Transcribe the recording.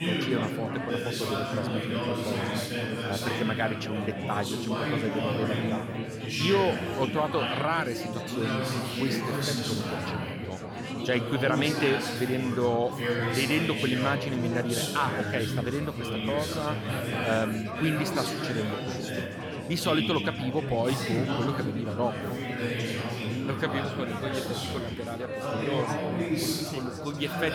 c'è una foto e quella foto deve trasmettere qualcosa uh, perché magari c'è un dettaglio, c'è un qualcosa che deve, deve arrivare. Io ho trovato rare situazioni in cui questo effetto l'ho percepito, cioè in cui veramente vedendo. Vedendo quell'immagine, viene a dire: ah, ok, sta vedendo questa cosa, um, quindi sta succedendo questo. Di solito lo capivo poi con quello che veniva dopo, mm-hmm. lo capivo con, con gli effetti collaterali a posteriori, con, la, con, sì. con, con gli